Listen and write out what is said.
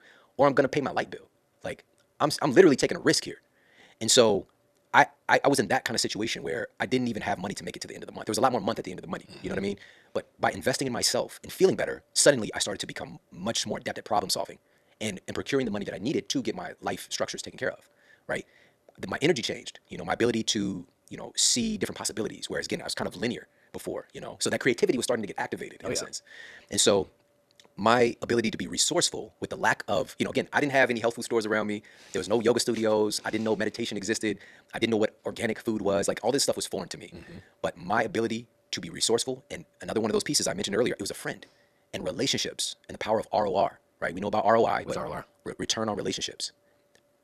or I'm gonna pay my light bill. Like, I'm I'm literally taking a risk here, and so I I, I was in that kind of situation where I didn't even have money to make it to the end of the month. There was a lot more month at the end of the money. Mm-hmm. You know what I mean? But by investing in myself and feeling better, suddenly I started to become. Much more adept at problem solving, and and procuring the money that I needed to get my life structures taken care of, right? The, my energy changed, you know. My ability to, you know, see different possibilities, whereas again I was kind of linear before, you know. So that creativity was starting to get activated oh in yeah. a sense, and so my ability to be resourceful with the lack of, you know, again I didn't have any health food stores around me. There was no yoga studios. I didn't know meditation existed. I didn't know what organic food was. Like all this stuff was foreign to me. Mm-hmm. But my ability to be resourceful and another one of those pieces I mentioned earlier, it was a friend. And relationships and the power of ROR, right? We know about ROI. What's R O R return on relationships?